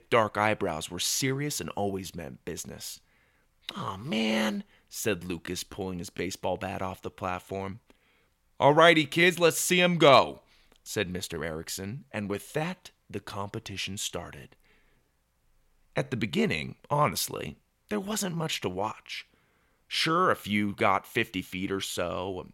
dark eyebrows were serious and always meant business. Aw, man, said Lucas, pulling his baseball bat off the platform. All righty, kids. Let's see him go, said Mr. Erickson. And with that, the competition started. At the beginning, honestly, there wasn't much to watch. Sure, a few got fifty feet or so.